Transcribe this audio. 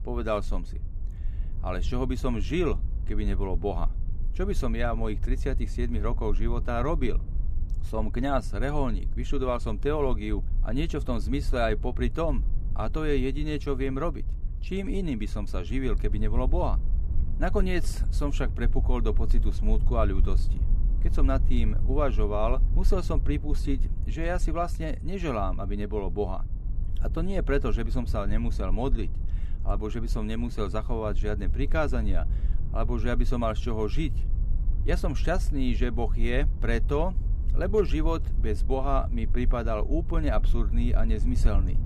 povedal som si. Ale z čoho by som žil, keby nebolo Boha? Čo by som ja v mojich 37 rokoch života robil? som kňaz, reholník, vyšudoval som teológiu a niečo v tom zmysle aj popri tom, a to je jediné, čo viem robiť. Čím iným by som sa živil, keby nebolo Boha? Nakoniec som však prepukol do pocitu smútku a ľútosti. Keď som nad tým uvažoval, musel som pripustiť, že ja si vlastne neželám, aby nebolo Boha. A to nie je preto, že by som sa nemusel modliť, alebo že by som nemusel zachovať žiadne prikázania, alebo že ja by som mal z čoho žiť. Ja som šťastný, že Boh je preto, lebo život bez Boha mi pripadal úplne absurdný a nezmyselný.